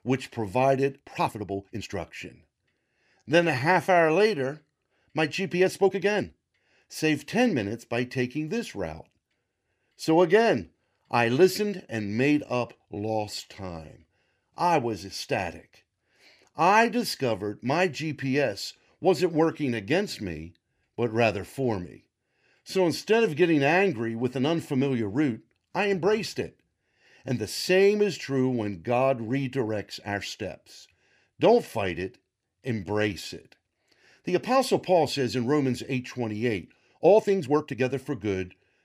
which provided profitable instruction. Then a half hour later, my GPS spoke again. Save 10 minutes by taking this route. So again, I listened and made up lost time. I was ecstatic. I discovered my GPS wasn't working against me, but rather for me. So instead of getting angry with an unfamiliar route, I embraced it. And the same is true when God redirects our steps. Don't fight it. Embrace it. The Apostle Paul says in Romans 8 28, all things work together for good